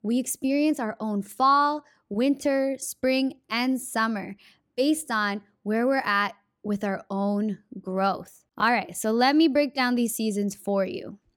We experience our own fall, winter, spring, and summer based on where we're at with our own growth. All right, so let me break down these seasons for you.